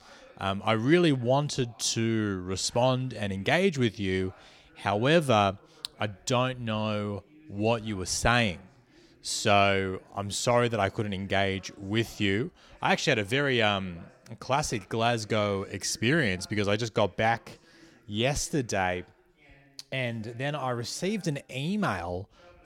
Um, I really wanted to respond and engage with you. However, I don't know what you were saying. So I'm sorry that I couldn't engage with you. I actually had a very um, classic Glasgow experience because I just got back yesterday and then I received an email